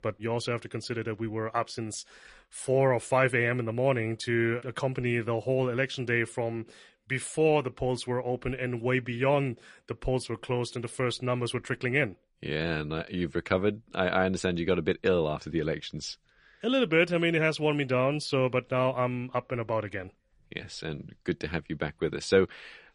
but you also have to consider that we were up since four or five a.m. in the morning to accompany the whole election day from before the polls were open and way beyond the polls were closed and the first numbers were trickling in. Yeah, and you've recovered. I, I understand you got a bit ill after the elections a little bit i mean it has worn me down so but now i'm up and about again. yes and good to have you back with us so